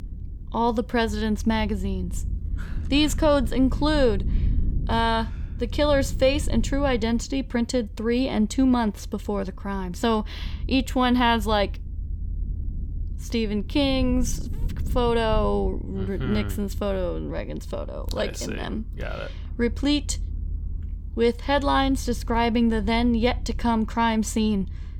all the president's magazines these codes include uh, the killer's face and true identity printed three and two months before the crime so each one has like stephen king's photo mm-hmm. nixon's photo and Reagan's photo like I see. in them got it replete with headlines describing the then yet to come crime scene.